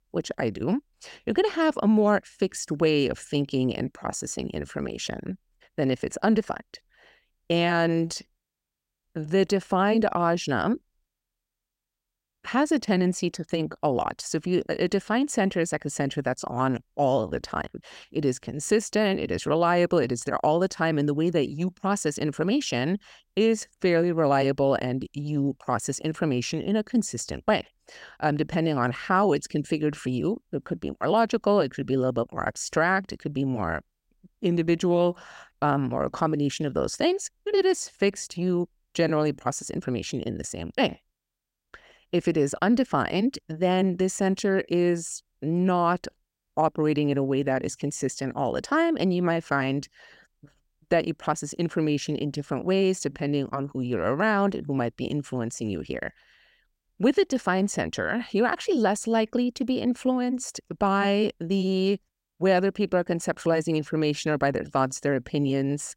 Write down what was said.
which I do, you're going to have a more fixed way of thinking and processing information than if it's undefined. And the defined ajna. Has a tendency to think a lot. So if you a defined center is like a center that's on all the time. It is consistent. It is reliable. It is there all the time. And the way that you process information is fairly reliable, and you process information in a consistent way. Um, depending on how it's configured for you, it could be more logical. It could be a little bit more abstract. It could be more individual, um, or a combination of those things. But it is fixed. You generally process information in the same way. If it is undefined, then this center is not operating in a way that is consistent all the time. And you might find that you process information in different ways depending on who you're around and who might be influencing you here. With a defined center, you're actually less likely to be influenced by the way other people are conceptualizing information or by their thoughts, their opinions,